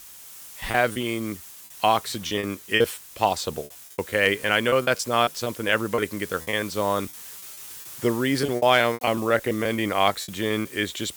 having oxygen if possible. Okay, and I know that's not something everybody can get their hands on. The reason why I'm, I'm recommending oxygen is just